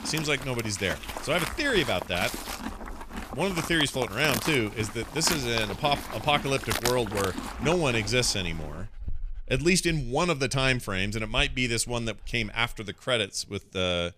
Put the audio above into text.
seems like nobody's there. So, I have a theory about that. One of the theories floating around, too, is that this is an ap- apocalyptic world where no one exists anymore, at least in one of the time frames. And it might be this one that came after the credits with the uh,